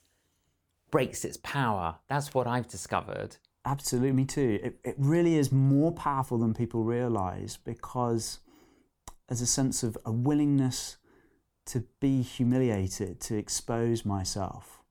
breaks its power that's what i've discovered Absolutely me too. It it really is more powerful than people realise because as a sense of a willingness to be humiliated, to expose myself,